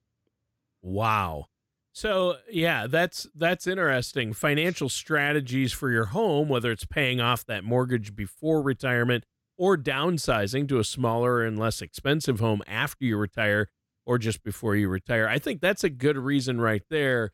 Wow. So, yeah, that's that's interesting. Financial strategies for your home whether it's paying off that mortgage before retirement or downsizing to a smaller and less expensive home after you retire. Or just before you retire. I think that's a good reason right there